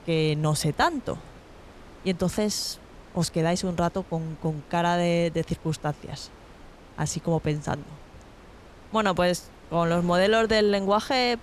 que no sé tanto? Y entonces os quedáis un rato con, con cara de, de circunstancias, así como pensando. Bueno, pues con los modelos del lenguaje...